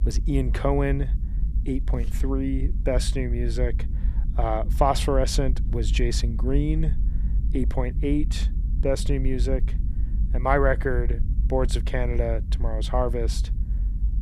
was Ian Cohen, eight point three best new music. Uh, phosphorescent was Jason Green, 8.8 best new music, and my record Boards of Canada Tomorrow's Harvest